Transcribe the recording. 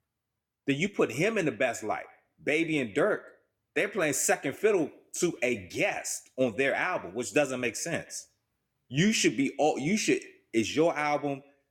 then you put him in the best light. Baby and Dirk. They're playing second fiddle to a guest on their album, which doesn't make sense. You should be all you should, it's your album,